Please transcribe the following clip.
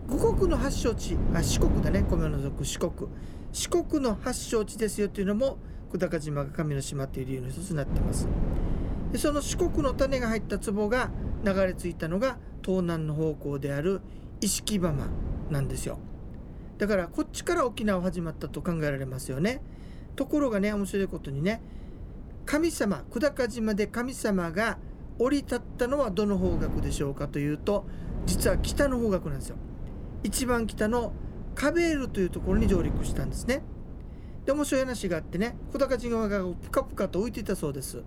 五国の発祥地あ四国だね米を除く四国四国の発祥地ですよっていうのも久高島が神の島っていう理由の一つになってます。でその四国の種が入った壺が流れ着いたのが東南の方向である石木浜なんですよ。だからこっちから沖縄を始まったと考えられますよね。ところがね面白いことにね神様久高島で神様が降り立ったのはどの方角でしょうかというと実は北の方角なんですよ。一番北のカベールとというところに上陸したんですね。で面白い話があってね小高島側がプカプカと浮いていたそうです